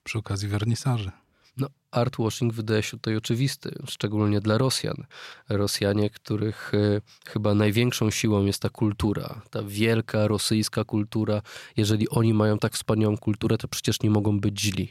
przy okazji wernisarzy. No, art washing wydaje się tutaj oczywisty, szczególnie dla Rosjan. Rosjanie, których chyba największą siłą jest ta kultura, ta wielka rosyjska kultura. Jeżeli oni mają tak wspaniałą kulturę, to przecież nie mogą być źli.